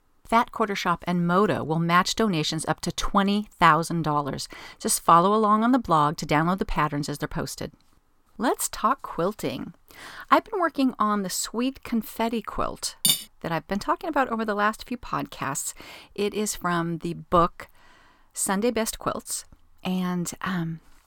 Fat Quarter Shop and Moda will match donations up to $20,000. Just follow along on the blog to download the patterns as they're posted. Let's talk quilting. I've been working on the sweet confetti quilt that I've been talking about over the last few podcasts. It is from the book Sunday Best Quilts, and